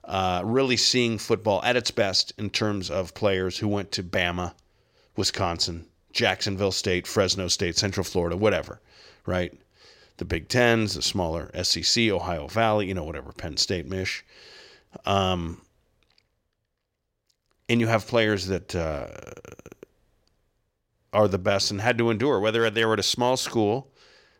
uh, really seeing football at its best in terms of players who went to Bama, Wisconsin, Jacksonville state, Fresno state, central Florida, whatever, right. The big tens, the smaller sec, Ohio Valley, you know, whatever Penn state mish. Um, and you have players that uh, are the best and had to endure whether they were at a small school